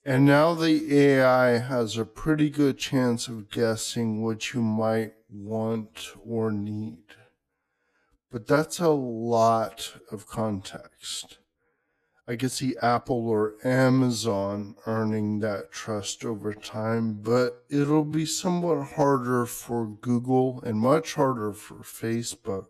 And now the AI has a pretty good chance of guessing what you might want or need. But that's a lot of context. I could see Apple or Amazon earning that trust over time, but it'll be somewhat harder for Google and much harder for